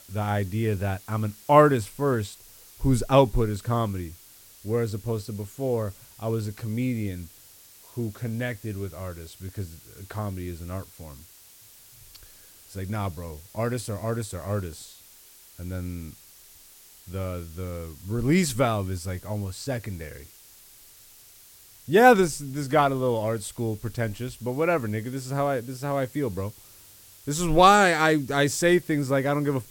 the idea that I'm an artist first whose output is comedy. Whereas opposed to before, I was a comedian who connected with artists because comedy is an art form. It's like, nah, bro, artists are artists are artists. And then the, the release valve is like almost secondary. Yeah. This, this got a little art school pretentious, but whatever nigga, this is how I, this is how I feel, bro. This is why I, I say things like, I don't give a